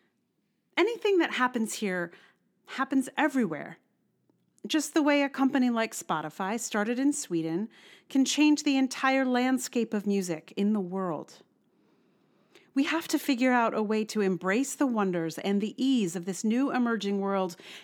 Anything that happens here happens everywhere. Just the way a company like Spotify, started in Sweden, can change the entire landscape of music in the world. We have to figure out a way to embrace the wonders and the ease of this new emerging world